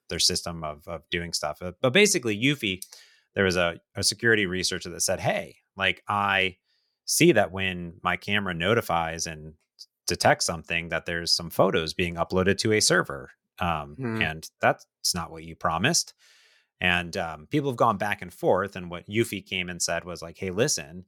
their system of of doing stuff. But basically Yuffie, there was a, a security researcher that said, hey, like I see that when my camera notifies and detects something that there's some photos being uploaded to a server. Um, hmm. and that's not what you promised. And um, people have gone back and forth. And what Yuffie came and said was like, hey, listen,